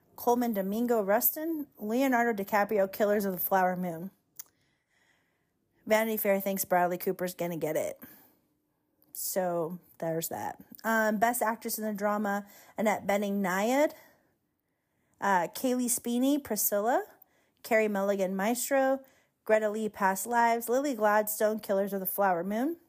Coleman Domingo, Rustin, Leonardo DiCaprio, Killers of the Flower Moon. Vanity Fair thinks Bradley Cooper's gonna get it, so. There's that. Um, best actress in the drama Annette Benning, Nyad. Uh, Kaylee Spiney, Priscilla. Carrie Mulligan, Maestro. Greta Lee, Past Lives. Lily Gladstone, Killers of the Flower Moon.